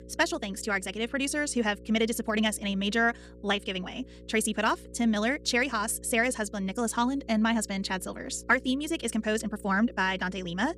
Special thanks to our executive producers who have committed to supporting us in a major. Life giving way. Tracy Putoff, Tim Miller, Cherry Haas, Sarah's husband, Nicholas Holland, and my husband, Chad Silvers. Our theme music is composed and performed by Dante Lima.